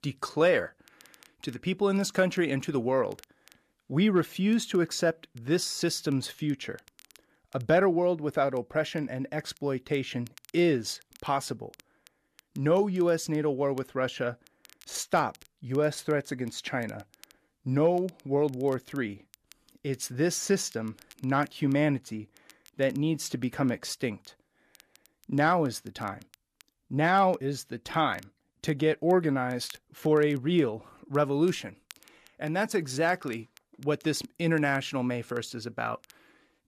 declare to the people in this country and to the world we refuse to accept this system's future. A better world without oppression and exploitation is possible. No US NATO war with Russia. Stop US threats against China. No World War III. It's this system, not humanity, that needs to become extinct. Now is the time. Now is the time to get organized for a real revolution. And that's exactly what this International May 1st is about.